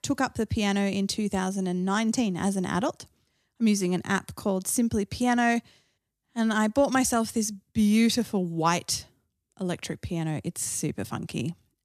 took up the piano in 2019 as an adult. I'm using an app called Simply Piano and I bought myself this beautiful white electric piano. It's super funky